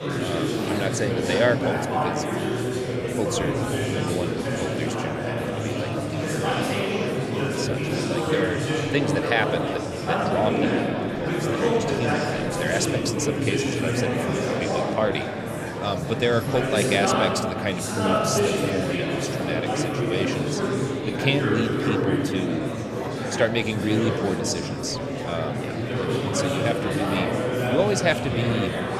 yeah. I'm not saying that they are cults because cults are number one. With a cult, there's generally going to be like a leader and a and such. But like there are things that happen that that draw people into cults that are just human things. There are aspects in some cases, as I've said before, of like a good party. Um, but there are mm-hmm. cult-like aspects to the kind of groups that form in these traumatic situations that can lead people to start making really poor decisions um yeah. and, and so you have to really you always have to be